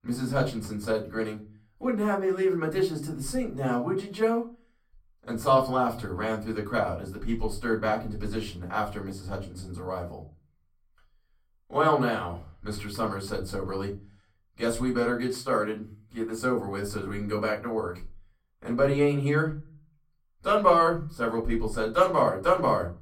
Mrs. Hutchinson said, grinning, Wouldn't have me leaving my dishes to the sink now, would you, Joe? And soft laughter ran through the crowd as the people stirred back into position after Mrs. Hutchinson's arrival. Well now, Mr. Summers said soberly, guess we better get started, get this over with so's we can go back to work. Anybody ain't here? Dunbar, several people said. Dunbar, Dunbar.